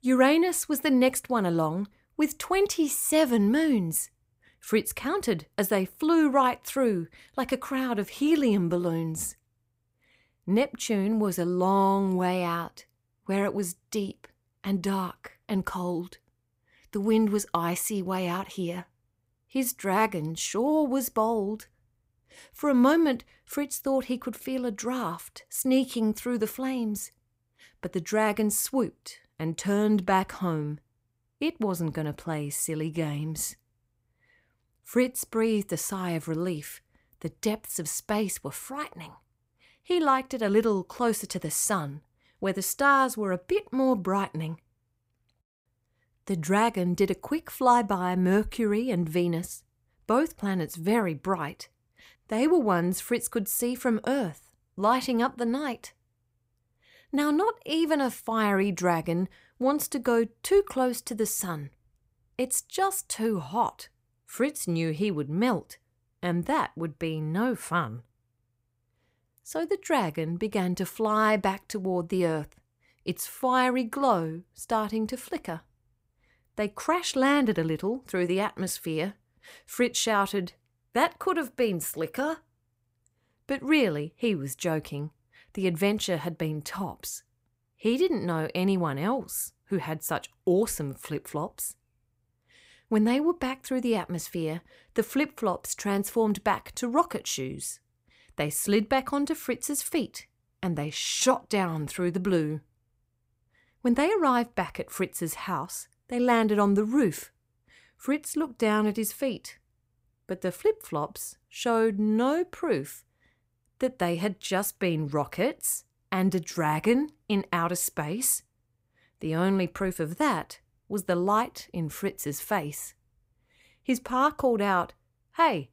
Uranus was the next one along with twenty-seven moons. Fritz counted as they flew right through like a crowd of helium balloons. Neptune was a long way out where it was deep and dark and cold. The wind was icy way out here. His dragon sure was bold. For a moment Fritz thought he could feel a draft sneaking through the flames. But the dragon swooped and turned back home. It wasn't going to play silly games. Fritz breathed a sigh of relief. The depths of space were frightening. He liked it a little closer to the sun, where the stars were a bit more brightening. The dragon did a quick fly by Mercury and Venus, both planets very bright. They were ones Fritz could see from Earth, lighting up the night. Now, not even a fiery dragon wants to go too close to the sun. It's just too hot. Fritz knew he would melt, and that would be no fun. So the dragon began to fly back toward the Earth, its fiery glow starting to flicker. They crash landed a little through the atmosphere. Fritz shouted, that could have been slicker. But really, he was joking. The adventure had been Top's. He didn't know anyone else who had such awesome flip flops. When they were back through the atmosphere, the flip flops transformed back to rocket shoes. They slid back onto Fritz's feet and they shot down through the blue. When they arrived back at Fritz's house, they landed on the roof. Fritz looked down at his feet. But the flip flops showed no proof that they had just been rockets and a dragon in outer space. The only proof of that was the light in Fritz's face. His pa called out, Hey,